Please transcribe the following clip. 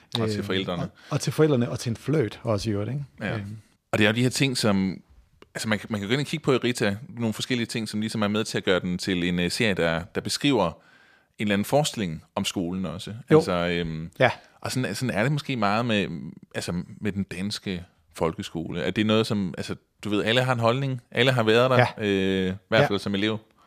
Og æh, til forældrene. Og, og til forældrene, og til en fløjt også i øvrigt. Ja. Og det er jo de her ting, som altså man, man kan jo kigge på i Rita, nogle forskellige ting, som ligesom man er med til at gøre den til en uh, serie, der, der beskriver en eller anden forskning om skolen også. Altså, øhm, ja. Og sådan, sådan er det måske meget med altså med den danske folkeskole. Er det noget som altså, du ved alle har en holdning, alle har været der, eh ja. øh, ja. som elev.